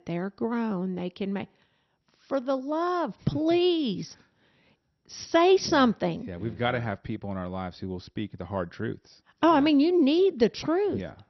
they're grown. They can make. For the love, please say something. Yeah, we've got to have people in our lives who will speak the hard truths. Oh, yeah. I mean, you need the truth. Yeah,